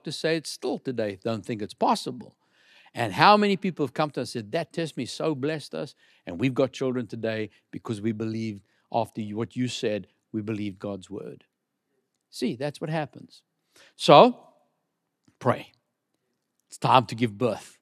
say it's still today don't think it's possible and how many people have come to us and said that test me so blessed us and we've got children today because we believed after what you said we believed god's word see that's what happens so pray it's time to give birth